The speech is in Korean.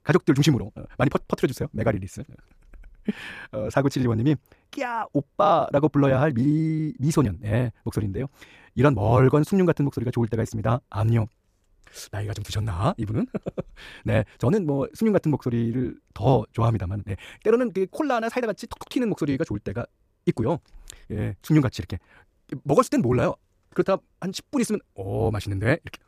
가족들 중심으로 어, 많이 퍼트려주세요 메가릴리스 어, 4 9 7 2 1님이 키아오 빠라고 불러야 할미소년의 예, 목소리인데요. 이런 멀건 숭륜 같은 목소리가 좋을 때가 있습니다. 암요. 나이가 좀 드셨나? 이분은 네. 저는 뭐 숭륜 같은 목소리를 더 좋아합니다만, 예, 때로는 콜라 나 사이다 같이 톡톡 튀는 목소리가 좋을 때가 있고요. 예, 숭륜같이 이렇게 먹었을 땐 몰라요. 그렇다 한 10분 있으면 오 맛있는데 이렇게